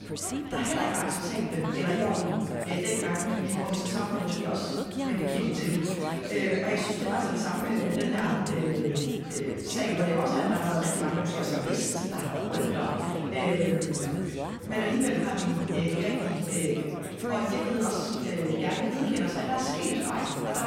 perceived themselves as looking five years younger at six months after treatment Look younger, feel like you. Add volume for lift and contour in the cheeks with Juvederm Voluma XC. Reverse signs of aging by adding volume to smooth laugh lines with Juvederm Velour XC. For important safety information and to find a licensed specialist,